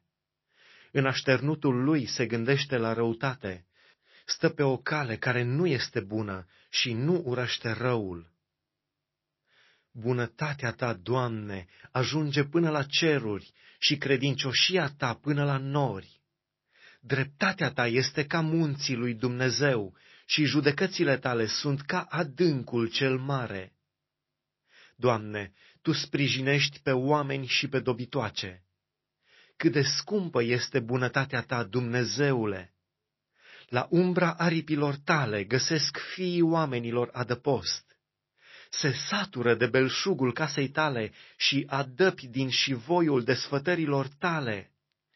În așternutul lui se gândește la răutate, stă pe o cale care nu este bună și nu urăște răul. Bunătatea ta, Doamne, ajunge până la ceruri și credincioșia ta până la nori. Dreptatea ta este ca munții lui Dumnezeu și judecățile tale sunt ca adâncul cel mare. Doamne, tu sprijinești pe oameni și pe dobitoace. Cât de scumpă este bunătatea ta, Dumnezeule! La umbra aripilor tale găsesc fiii oamenilor adăpost. Se satură de belșugul casei tale și adăpi din și voiul desfăterilor tale,